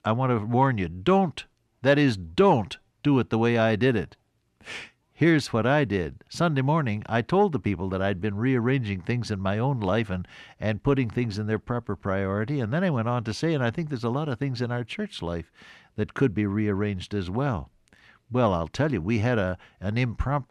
I want to warn you don't, that is, don't do it the way I did it. Here's what I did. Sunday morning, I told the people that I'd been rearranging things in my own life and, and putting things in their proper priority. And then I went on to say, and I think there's a lot of things in our church life that could be rearranged as well. Well, I'll tell you, we had a, an